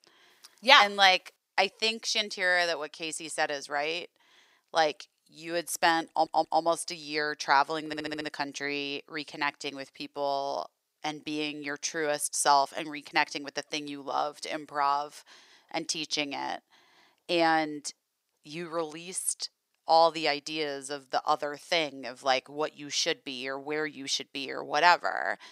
Yeah. and like i think shantira that what casey said is right like you had spent almost a year traveling the country reconnecting with people and being your truest self and reconnecting with the thing you loved improv and teaching it and you released all the ideas of the other thing of like what you should be or where you should be or whatever